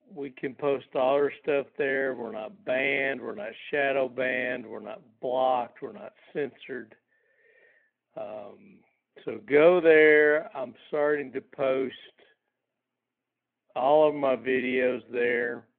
we can post all our stuff there. We're not banned. We're not shadow banned. We're not blocked. We're not censored. Um, so go there. I'm starting to post all of my videos there.